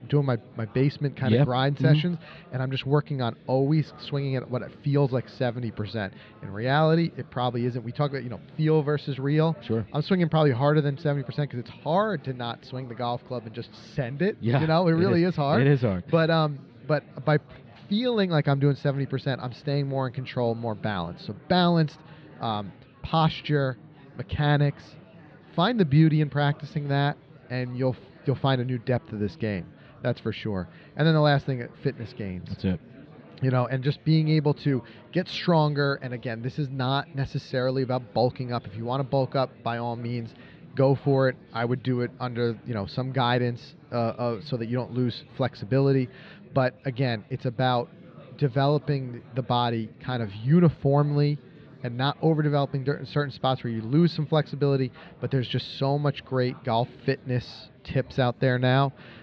doing my my basement kind of yep. grind mm-hmm. sessions and i'm just working on always swinging at what it feels like 70% in reality it probably isn't we talk about you know feel versus real sure i'm swinging probably harder than 70% because it's hard to not swing the golf club and just send it yeah, you know it, it really is, is hard it is hard but um but by feeling like i'm doing 70% i'm staying more in control more balanced so balanced um, posture mechanics find the beauty in practicing that and you'll you'll find a new depth of this game that's for sure and then the last thing fitness gains that's it you know and just being able to get stronger and again this is not necessarily about bulking up if you want to bulk up by all means go for it i would do it under you know some guidance uh, uh, so that you don't lose flexibility but again it's about developing the body kind of uniformly and not overdeveloping in certain spots where you lose some flexibility, but there's just so much great golf fitness tips out there now.